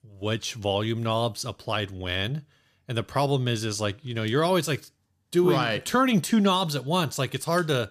which volume knobs applied when. And the problem is is like, you know, you're always like Doing right. turning two knobs at once, like it's hard to